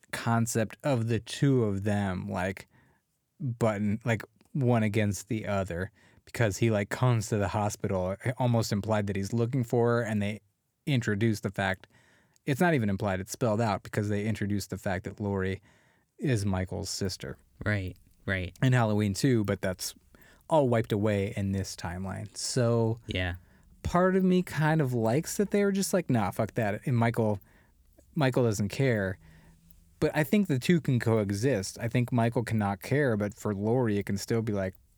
concept of the two of them, like button, like one against the other, because he, like, comes to the hospital, almost implied that he's looking for her. And they introduced the fact, it's not even implied, it's spelled out, because they introduced the fact that Lori is Michael's sister. Right, right. and Halloween 2, but that's all wiped away in this timeline so yeah part of me kind of likes that they are just like nah fuck that and michael michael doesn't care but i think the two can coexist i think michael cannot care but for lori it can still be like